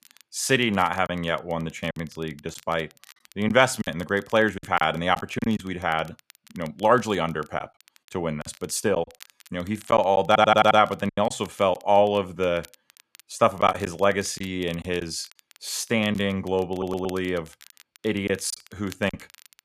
city not having yet won the champions league despite the investment and the great players we've had and the opportunities we'd had you know largely under pep to win this but still you know he felt all that but then he also felt all of the stuff about his legacy and his standing globally of idiots who think